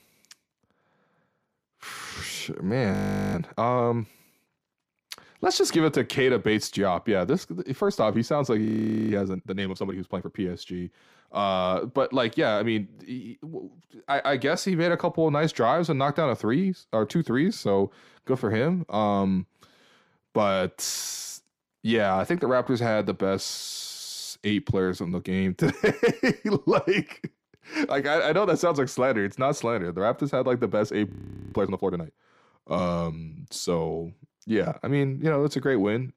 man. Um, Let's just give it to Kada Bates job. Yeah, this first off, he sounds like he has a, the name of somebody who's playing for PSG. Uh, but like, yeah, I mean, he, I, I guess he made a couple of nice drives and knocked down a threes or two threes. So good for him. Um, but yeah, I think the Raptors had the best eight players in the game today. like, like I, I know that sounds like slander. It's not slander. The Raptors had like the best eight players on the floor tonight. Um, so. Yeah, I mean, you know, it's a great win,